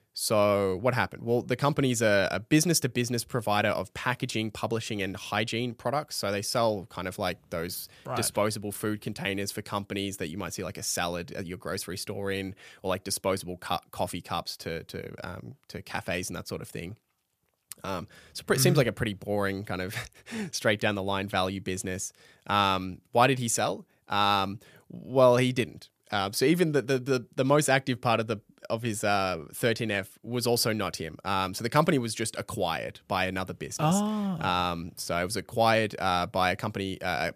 so, what happened? Well, the company's a, a business to business provider of packaging, publishing, and hygiene products. So, they sell kind of like those right. disposable food containers for companies that you might see, like a salad at your grocery store in, or like disposable cu- coffee cups to to, um, to cafes and that sort of thing. Um, so, it seems like a pretty boring kind of straight down the line value business. Um, why did he sell? Um, well, he didn't. Uh, so, even the, the the the most active part of the of his 13 uh, F was also not him. Um, so the company was just acquired by another business. Oh. Um, so it was acquired uh, by a company, uh, a